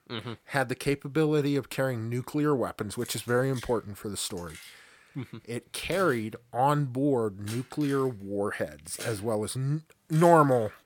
had the capability of carrying nuclear weapons, which is very important for the story. Mm-hmm. It carried on board nuclear warheads, as well as n- normal